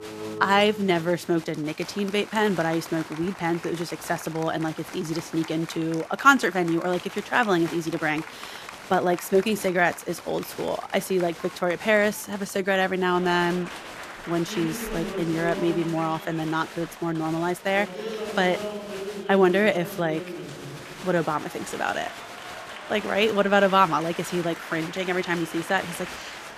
I've never smoked a nicotine vape pen, but I smoke weed pens because it was just accessible and like it's easy to sneak into a concert venue or like if you're traveling, it's easy to bring. But like smoking cigarettes is old school. I see like Victoria Paris have a cigarette every now and then when she's like in Europe, maybe more often than not because it's more normalized there. But I wonder if like what Obama thinks about it like right what about obama like is he like fringing every time he sees that he's like